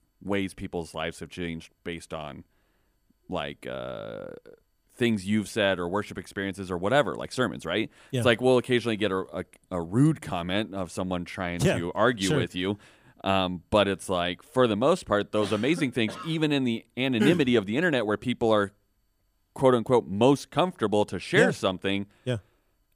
ways people's lives have changed based on, like. Uh, things you've said or worship experiences or whatever like sermons right yeah. it's like we'll occasionally get a, a, a rude comment of someone trying yeah, to argue sure. with you um, but it's like for the most part those amazing things even in the anonymity of the internet where people are quote unquote most comfortable to share yeah. something yeah